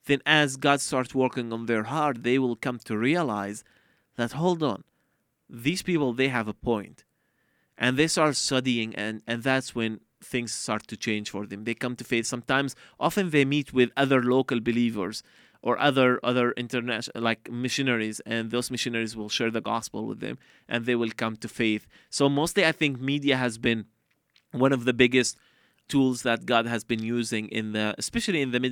then as God starts working on their heart they will come to realize that hold on these people they have a point and they start studying and and that's when things start to change for them they come to faith sometimes often they meet with other local believers or other other international like missionaries, and those missionaries will share the gospel with them, and they will come to faith. So mostly, I think media has been one of the biggest tools that God has been using in the, especially in the